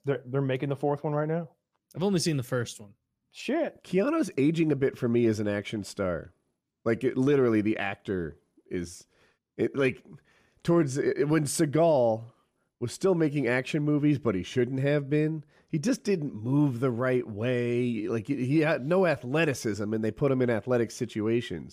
they're making the fourth one right now. I've only seen the first one. Shit, Keanu's aging a bit for me as an action star. Like it, literally, the actor is it like towards it, when Seagal. Was still making action movies, but he shouldn't have been. He just didn't move the right way. Like, he had no athleticism, and they put him in athletic